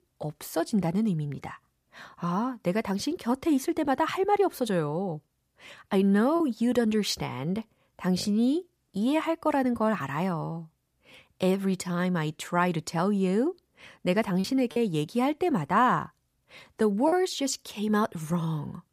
없어진다는 의미입니다. 아, 내가 당신 곁에 있을 때마다 할 말이 없어져요. I know you'd understand 당신이 이해할 거라는 걸 알아요. Every time I try to tell you, 내가 당신에게 얘기할 때마다, the words just came out wrong.